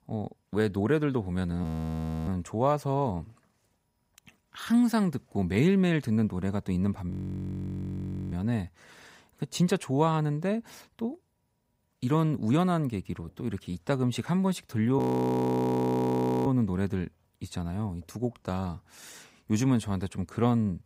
어, 왜 노래들도 보면은, 좋아서 항상 듣고 매일매일 듣는 노래가 또 있는 반면에, 진짜 좋아하는데, 또 이런 우연한 계기로 또 이렇게 이따금씩 한 번씩 들려오는 노래들 있잖아요. 이두곡다 요즘은 저한테 좀 그런